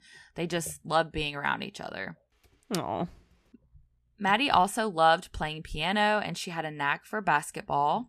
they just loved being around each other. Oh. Maddie also loved playing piano and she had a knack for basketball.